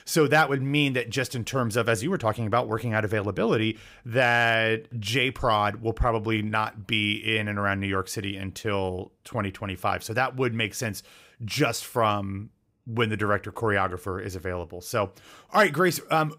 So that would mean that just in terms of as you were talking about working out of Availability that J. Prod will probably not be in and around New York City until 2025. So that would make sense just from when the director choreographer is available. So, all right, Grace, um,